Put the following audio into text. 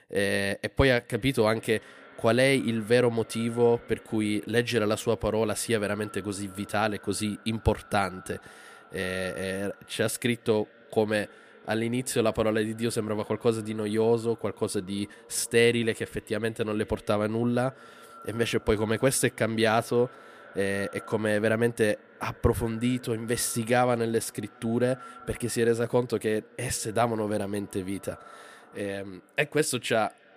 Eh, e poi ha capito anche qual è il vero motivo per cui leggere la Sua parola sia veramente così vitale, così importante. Eh, eh, Ci ha scritto come. All'inizio la parola di Dio sembrava qualcosa di noioso, qualcosa di sterile che effettivamente non le portava nulla. E invece, poi, come questo è cambiato e eh, come veramente approfondito, investigava nelle scritture, perché si è resa conto che esse davano veramente vita. E, e questo ci ha